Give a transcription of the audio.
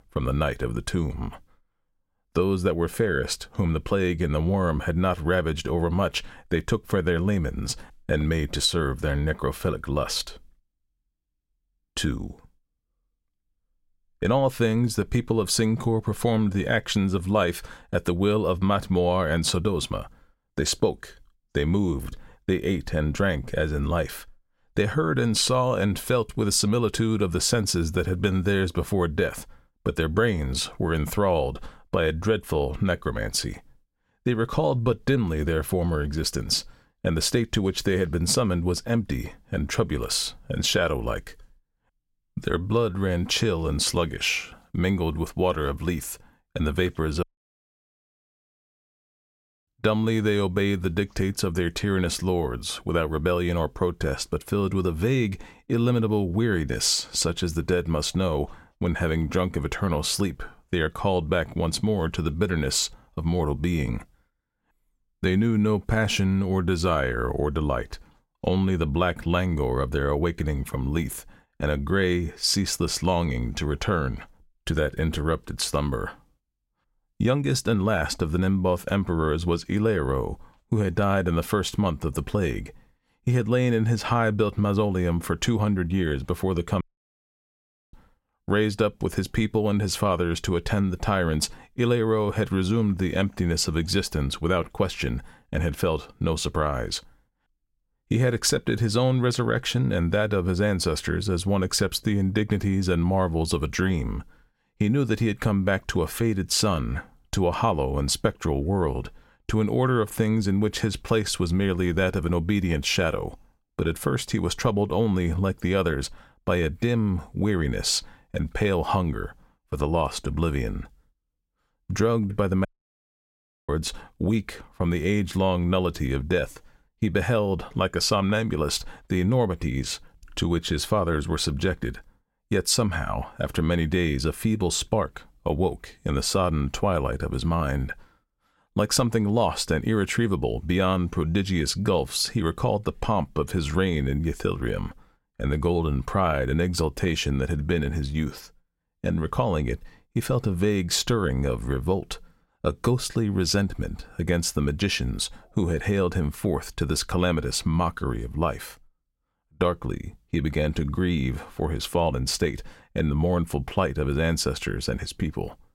from the night of the tomb. Those that were fairest, whom the plague and the worm had not ravaged over much, they took for their lamens and made to serve their necrophilic lust. 2. In all things, the people of Singkor performed the actions of life at the will of Matmoor and Sodosma. They spoke, they moved, they ate and drank as in life. They heard and saw and felt with a similitude of the senses that had been theirs before death, but their brains were enthralled. By a dreadful necromancy. They recalled but dimly their former existence, and the state to which they had been summoned was empty and troublous and shadow like. Their blood ran chill and sluggish, mingled with water of lethe, and the vapors of Dumbly they obeyed the dictates of their tyrannous lords, without rebellion or protest, but filled with a vague, illimitable weariness, such as the dead must know when having drunk of eternal sleep they are called back once more to the bitterness of mortal being. They knew no passion or desire or delight, only the black languor of their awakening from Lethe and a gray, ceaseless longing to return to that interrupted slumber. Youngest and last of the Nimboth emperors was Ilero, who had died in the first month of the plague. He had lain in his high-built mausoleum for two hundred years before the coming Raised up with his people and his fathers to attend the tyrants, Ilero had resumed the emptiness of existence without question and had felt no surprise. He had accepted his own resurrection and that of his ancestors as one accepts the indignities and marvels of a dream. He knew that he had come back to a faded sun, to a hollow and spectral world, to an order of things in which his place was merely that of an obedient shadow, but at first he was troubled only like the others, by a dim weariness. And pale hunger for the lost oblivion. Drugged by the magic overlords, weak from the age long nullity of death, he beheld, like a somnambulist, the enormities to which his fathers were subjected. Yet somehow, after many days, a feeble spark awoke in the sodden twilight of his mind. Like something lost and irretrievable beyond prodigious gulfs, he recalled the pomp of his reign in Yethildrium and the golden pride and exultation that had been in his youth and recalling it he felt a vague stirring of revolt a ghostly resentment against the magicians who had hailed him forth to this calamitous mockery of life darkly he began to grieve for his fallen state and the mournful plight of his ancestors and his people